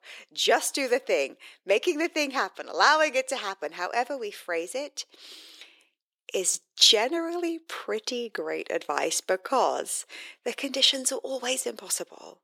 just do the thing, making the thing happen, allowing it to happen, however we phrase it. Is generally pretty great advice because the conditions are always impossible.